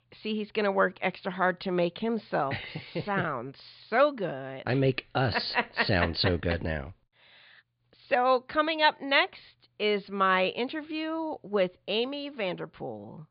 See, he's going to work extra hard to make himself sound so good. I make us sound so good now. So, coming up next is my interview with Amy Vanderpool.